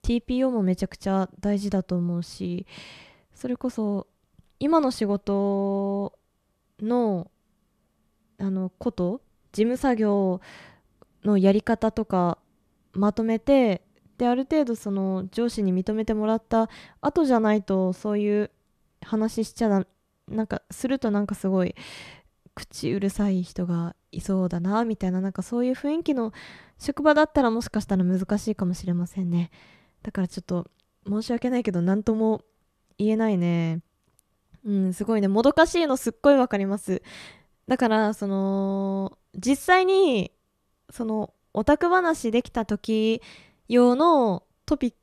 TPO もめちゃくちゃ大事だと思うしそれこそ今の仕事の,あのこと事務作業のやり方とかまとめてである程度その上司に認めてもらった後じゃないとそういう話しちゃな,なんかするとなんかすごい口うるさい人がいそうだなみたいななんかそういう雰囲気の職場だったらもしかしたら難しいかもしれませんね。だからちょっと申し訳ないけど何とも言えないね。うん、すごいねもどかしいのすっごいわかります。だからその実際にそのオタク話できた時用のトピッ